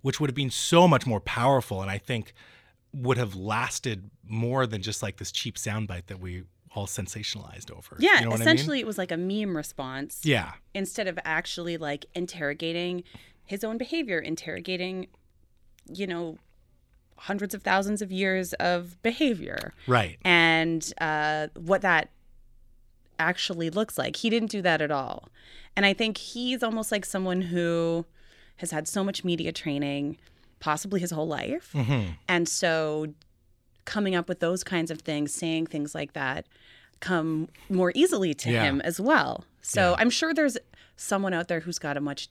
which would have been so much more powerful, and I think would have lasted more than just like this cheap soundbite that we all sensationalized over. Yeah, you know what essentially, I mean? it was like a meme response, yeah, instead of actually like interrogating his own behavior, interrogating, you know. Hundreds of thousands of years of behavior. Right. And uh, what that actually looks like. He didn't do that at all. And I think he's almost like someone who has had so much media training, possibly his whole life. Mm-hmm. And so coming up with those kinds of things, saying things like that, come more easily to yeah. him as well. So yeah. I'm sure there's someone out there who's got a much